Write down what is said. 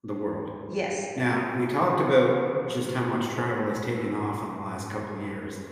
the world. Yes. Now we talked about just how much travel has taken off in the last couple of years.